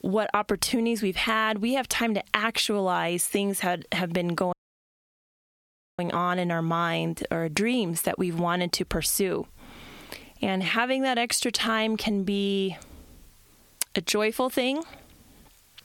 what opportunities we've had. We have time to actualize things that have been going on in our mind or dreams that we've wanted to pursue. And having that extra time can be a joyful thing